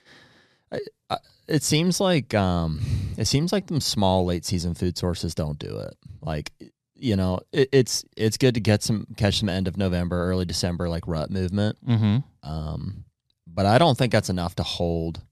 I, I, it seems like, um, it seems like them small late season food sources don't do it. Like, you know, it, it's, it's good to get some catch some end of November, early December, like rut movement. Mm-hmm. Um, but I don't think that's enough to hold